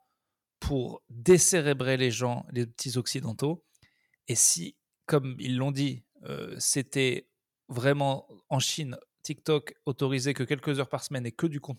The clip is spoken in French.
pour décérébrer les gens, les petits Occidentaux. Et si. Comme ils l'ont dit, euh, c'était vraiment en Chine, TikTok autorisé que quelques heures par semaine et que du